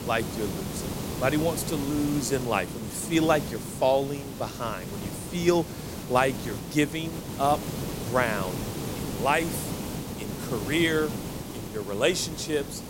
like you're losing? Nobody wants to lose in life. When you feel like you're falling behind, when you feel like you're giving up ground in life, in career, in your relationships,